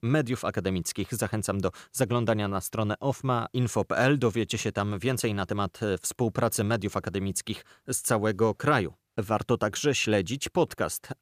Mediów Akademickich zachęcam do zaglądania na stronę ofma.info.pl. Dowiecie się tam więcej na temat współpracy mediów akademickich z całego kraju. Warto także śledzić podcast